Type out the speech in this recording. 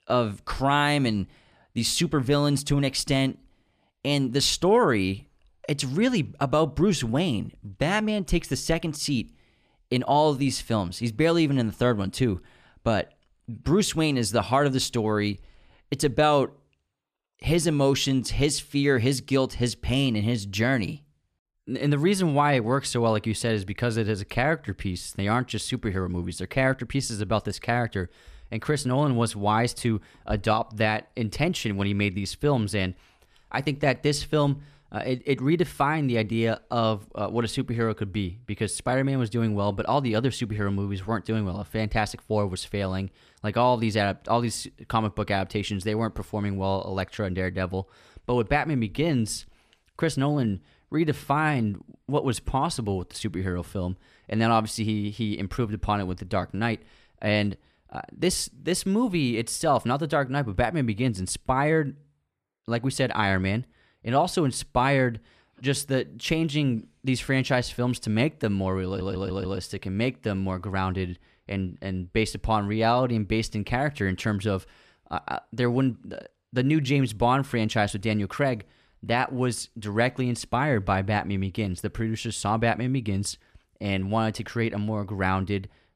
of crime and these super villains to an extent? And the story, it's really about Bruce Wayne. Batman takes the second seat in all of these films. He's barely even in the third one, too. But Bruce Wayne is the heart of the story. It's about his emotions, his fear, his guilt, his pain, and his journey. And the reason why it works so well, like you said, is because it is a character piece. They aren't just superhero movies, they're character pieces about this character. And Chris Nolan was wise to adopt that intention when he made these films. And I think that this film. Uh, it It redefined the idea of uh, what a superhero could be, because Spider-Man was doing well, but all the other superhero movies weren't doing well. A Fantastic Four was failing. Like all these adap- all these comic book adaptations, they weren't performing well, Electra and Daredevil. But with Batman begins, Chris Nolan redefined what was possible with the superhero film. And then obviously he he improved upon it with the Dark Knight. And uh, this this movie itself, not the Dark Knight, but Batman begins, inspired, like we said, Iron Man. It also inspired just the changing these franchise films to make them more realistic and make them more grounded and, and based upon reality and based in character. In terms of uh, there wouldn't the new James Bond franchise with Daniel Craig that was directly inspired by Batman Begins. The producers saw Batman Begins and wanted to create a more grounded,